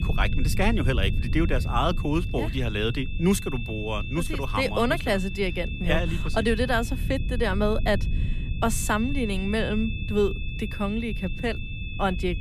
korrekt, men det skal han jo heller ikke, for det er jo deres eget kodesprog, ja. de har lavet det. Nu skal du bruge Nu præcis, skal du hamre Det er underklassedirigenten. Ja. Ja, og det er jo det, der er så fedt, det der med, at sammenligningen mellem du ved, det kongelige kapel og en